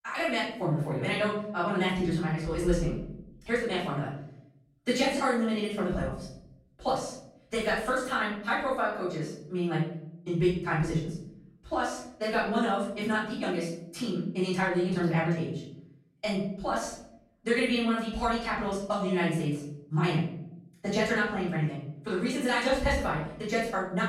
here, I got a math formula for you. And I know uh, one of the math teachers from my high school is listening. Here's the math formula. The Jets are eliminated from the playoffs. Plus, they've got first time, high profile coaches, meaning like in big time positions. Plus, they've got one of, if not the youngest team in the entire league in terms of average age. And plus, they're going to be in one of the party capitals of the United States, Miami. The Jets are not playing for anything. For the reasons that I just specified, the Jets are not